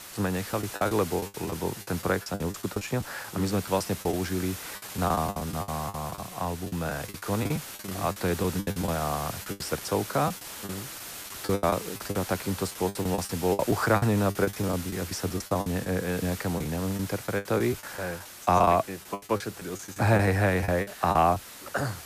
sme nechali tak, lebo, lebo ten projekt sa neuskutočnil a my mm. sme to vlastne použili na, na albume Ikony mm-hmm. a to je dodnes moja, akože, srdcovka, mm-hmm. ktorá, ktorá takýmto spôsobom vlastne bola uchránená pred tým, aby, aby sa dostala ne- nejakému inému interpretovi. Hej, a si spekli, po- pošetril si si. Hej, hej, hej. A...